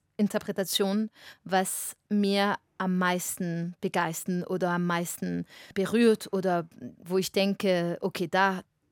interpretation was mir Am meisten begeistern oder am meisten berührt, oder wo ich denke, okay, da